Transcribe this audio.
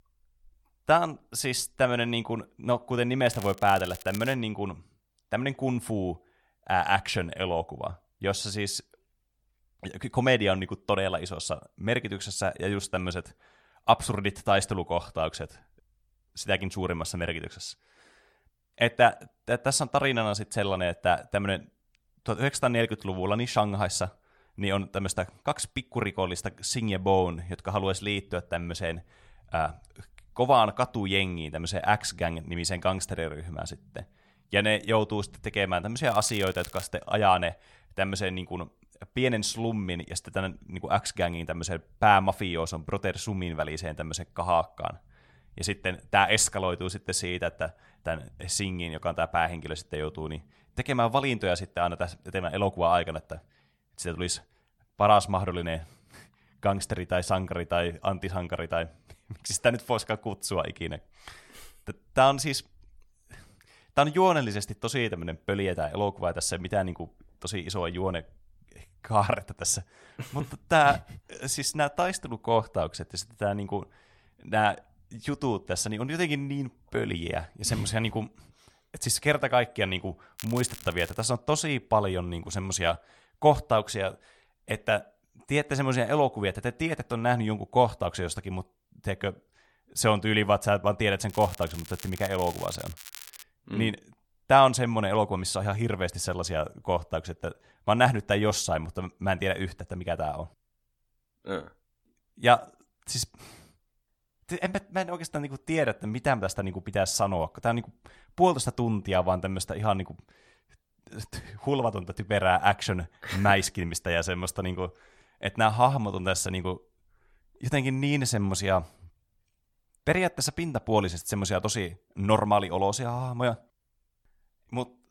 Tämä on siis tämmöinen, niin no kuten nimestä voi päätellä, tämmöinen, niin kung kun fu action-elokuva, jossa siis komedia on niinku todella isossa merkityksessä ja just tämmöiset absurdit taistelukohtaukset sitäkin suurimmassa merkityksessä. Että, tä, tässä on tarinana sit sellainen, että 1940-luvulla niin Shanghaissa niin on tämmöistä kaksi pikkurikollista Sing Bone, jotka haluaisi liittyä tämmöiseen äh, kovaan katujengiin, tämmöiseen X-Gang-nimiseen gangsteriryhmään sitten. Ja ne joutuu sitten tekemään tämmöisiä asioita, jotka sitten ajaa ne tämmöiseen niin kuin pienen slummin ja sitten tänne niin X-Gangin tämmöiseen päämafioosoon, brother-summin väliseen tämmöiseen kahaakkaan. Ja sitten tämä eskaloituu sitten siitä, että tämän Singin, joka on tämä päähenkilö, sitten joutuu niin tekemään valintoja sitten aina tämän elokuvaa aikana, että, että siitä tulisi paras mahdollinen gangsteri tai sankari tai antisankari tai... Miksi sitä nyt voisikaan kutsua ikinä? Tämä on siis tämä on juonellisesti tosi tämmöinen pöliä tämä elokuva, ja tässä ei mitään tosi niin isoja tosi isoa juonekaaretta tässä. Mutta tämä, siis nämä taistelukohtaukset ja tämä, niin kuin, nämä jutut tässä niin on jotenkin niin pöliä ja semmoisia niin kuin, siis kerta kaikkiaan niin kuin, muistettavia, että tässä on tosi paljon niinku semmoisia kohtauksia, että tiedätte semmoisia elokuvia, että te tiedätte, että on nähnyt jonkun kohtauksen jostakin, mutta tiedätkö, se on tyyli, että sä vaan tiedät sen kohtauksen, mutta tiedät, mikä elokuva se on. Mm. Niin, tämä on semmoinen elokuva, missä on ihan hirveästi sellaisia kohtauksia, että mä oon nähnyt tämän jossain, mutta mä en tiedä yhtä, että mikä tämä on. Mm. Ja siis, te, en, mä en oikeastaan niinku, tiedä, että mitä tästä niinku, pitäisi sanoa, tämä on niinku, puolitoista tuntia vaan tämmöistä ihan niinku, t- t- hulvatonta typerää action-mäiskimistä ja semmoista, niinku, että nämä hahmot on tässä niinku, jotenkin niin semmoisia, periaatteessa pintapuolisesti semmoisia tosi normaalioloisia aamoja, mutta